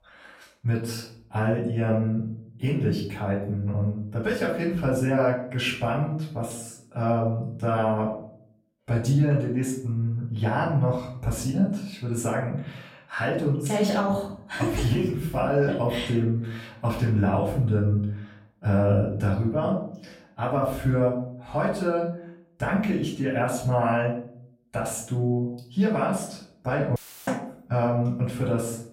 mit all ihren Ähnlichkeiten. Und da bin ich auf jeden Fall sehr gespannt, was ähm, da bei dir in den nächsten Jahren noch passiert. Ich würde sagen, halt uns. Ja, ich auch. auf jeden Fall auf dem auf dem Laufenden äh, darüber. Aber für heute danke ich dir erstmal, dass du hier warst bei uns ähm, und für das